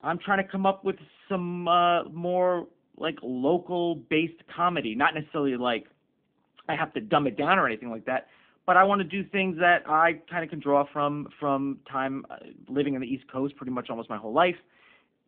i'm trying to come up with some uh, more like local based comedy not necessarily like i have to dumb it down or anything like that but i want to do things that i kind of can draw from from time uh, living in the east coast pretty much almost my whole life